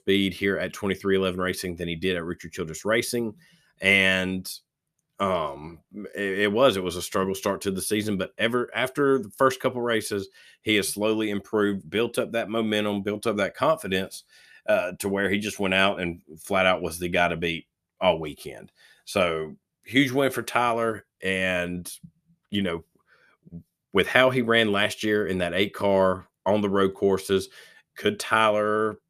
here at 2311 Racing than he did at Richard Childress Racing. And um it, it was it was a struggle start to the season but ever after the first couple races he has slowly improved built up that momentum built up that confidence uh to where he just went out and flat out was the guy to beat all weekend so huge win for Tyler and you know with how he ran last year in that eight car on the road courses, could Tyler